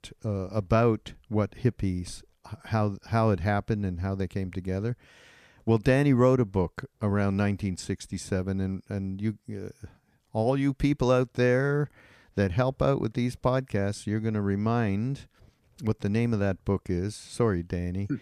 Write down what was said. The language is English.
uh, about what hippies how how it happened and how they came together well danny wrote a book around 1967 and, and you, uh, all you people out there that help out with these podcasts you're going to remind what the name of that book is. Sorry, Danny. Uh,